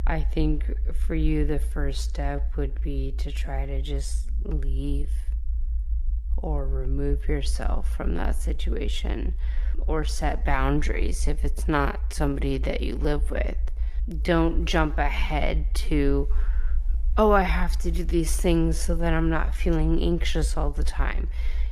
i think for you the first step would be to try to just leave or remove yourself from that situation or set boundaries if it's not somebody that you live with don't jump ahead to oh i have to do these things so that i'm not feeling anxious all the time